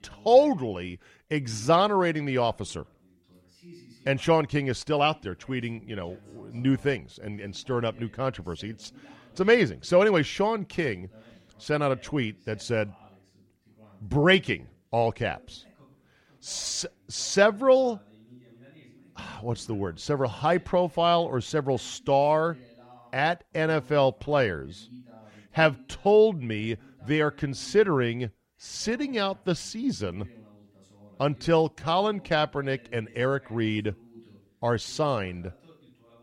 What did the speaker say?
totally exonerating the officer and sean king is still out there tweeting you know new things and, and stirring up new controversy it's, it's amazing so anyway sean king sent out a tweet that said breaking all caps several What's the word? Several high profile or several star at NFL players have told me they are considering sitting out the season until Colin Kaepernick and Eric Reed are signed